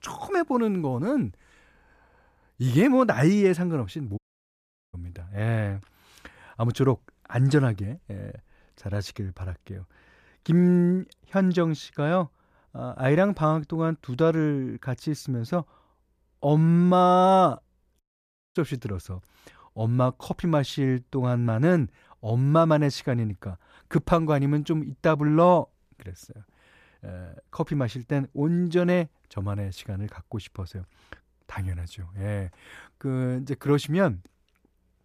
처음 해 보는 거는 이게 뭐 나이에 상관없이 모두 겁니다. 예. 아무쪼록 안전하게 예. 잘하시길 바랄게요. 김현정 씨가요, 아이랑 방학 동안 두 달을 같이 있으면서 엄마를 셀수 없이 들어서 엄마 커피 마실 동안만은 엄마만의 시간이니까 급한 거 아니면 좀 이따 불러 그랬어요. 커피 마실 땐 온전히 저만의 시간을 갖고 싶어서요. 당연하죠. 예. 그, 이제 그러시면